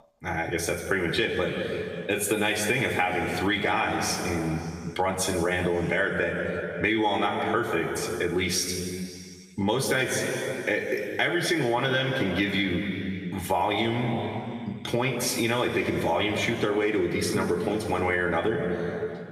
I guess that's pretty much it. But It's the nice thing of having three guys in Brunson, Randall, and Barrett that, maybe while not perfect, at least most nights, every single one of them can give you volume points. You know, like they can volume shoot their way to a decent number of points one way or another.